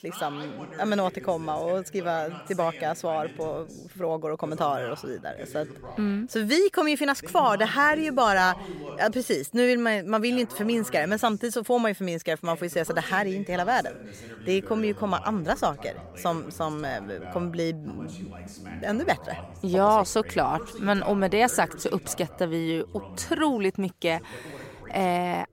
liksom, ja, men återkomma och skriva tillbaka svar på frågor och kommentarer. och Så vidare. Så, att, mm. så vi kommer ju finnas kvar. Man vill ju inte förminska det, men samtidigt så får man ju förminska det. För man får ju säga så att det här är ju inte hela världen. Det kommer ju komma andra saker som, som kommer bli ännu bättre. Ja, såklart. Men och med det sagt så uppskattar vi ju otroligt mycket Eh,